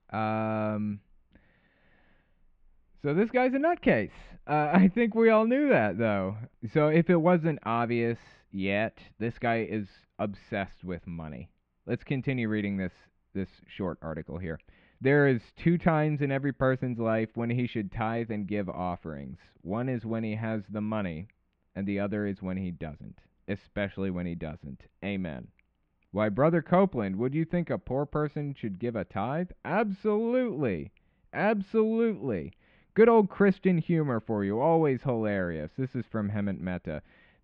Um So this guy's a nutcase. Uh I think we all knew that though. So if it wasn't obvious yet, this guy is obsessed with money. Let's continue reading this this short article here. There is two times in every person's life when he should tithe and give offerings. One is when he has the money, and the other is when he doesn't, especially when he doesn't. Amen. Why, Brother Copeland, would you think a poor person should give a tithe? Absolutely. Absolutely. Good old Christian humor for you, always hilarious. This is from Hemant Mehta.